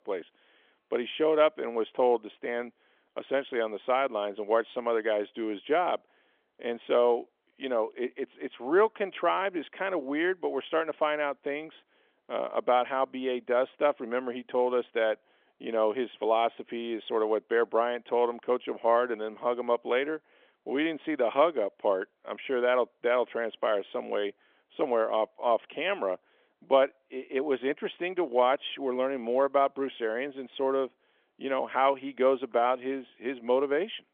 place. but he showed up and was told to stand essentially on the sidelines and watch some other guys do his job. And so you know it, it's it's real contrived. It's kind of weird, but we're starting to find out things uh, about how b a does stuff. Remember, he told us that you know his philosophy is sort of what Bear Bryant told him coach him hard and then hug him up later. Well, we didn't see the hug up part. I'm sure that'll that'll transpire some way somewhere off off camera. But it, it was interesting to watch. We're learning more about Bruce Arians and sort of, you know, how he goes about his, his motivation.